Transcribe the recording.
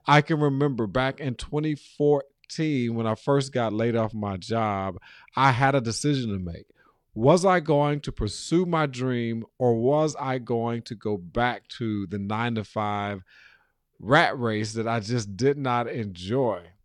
I can remember back in twenty four. When I first got laid off my job, I had a decision to make. Was I going to pursue my dream or was I going to go back to the nine to five rat race that I just did not enjoy?